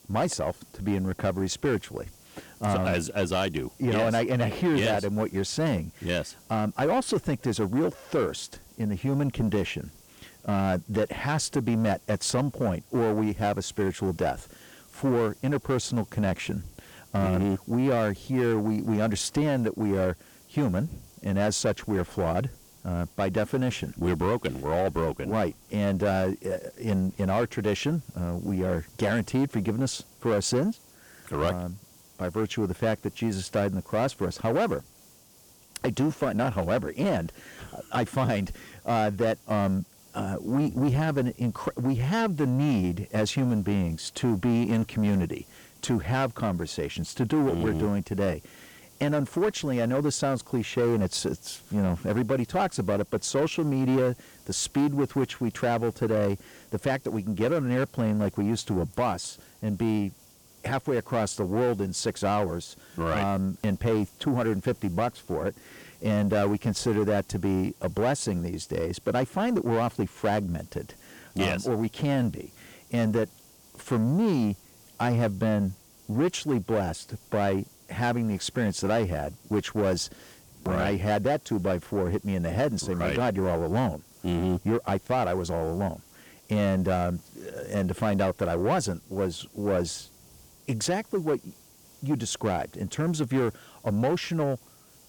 myself to be in recovery spiritually. Um, so, as, as I do. You yes. know, and I, and I hear yes. that in what you're saying. Yes. Um, I also think there's a real thirst in the human condition. Uh, that has to be met at some point, or we have a spiritual death. For interpersonal connection, uh, mm-hmm. we are here. We, we understand that we are human, and as such, we are flawed uh, by definition. We're broken. We're all broken. Right. And uh, in in our tradition, uh, we are guaranteed forgiveness for our sins. Correct. Um, by virtue of the fact that Jesus died on the cross for us. However, I do find not however, and I find uh, that. Um, uh, we we have an inc- we have the need as human beings to be in community to have conversations to do what mm-hmm. we're doing today, and unfortunately, I know this sounds cliche, and it's it's you know everybody talks about it, but social media, the speed with which we travel today, the fact that we can get on an airplane like we used to a bus and be halfway across the world in six hours, right. um, and pay 250 bucks for it. And, uh, we consider that to be a blessing these days, but I find that we're awfully fragmented um, yes. or we can be. And that for me, I have been richly blessed by having the experience that I had, which was right. when I had that two by four hit me in the head and say, right. my God, you're all alone. Mm-hmm. you I thought I was all alone. And, um, and to find out that I wasn't was, was, exactly what you described in terms of your emotional